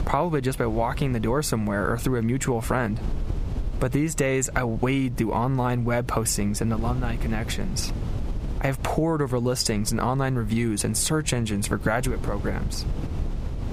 Probably just by walking the door somewhere or through a mutual friend. But these days I wade through online web postings and alumni connections. I have pored over listings and online reviews and search engines for graduate programs.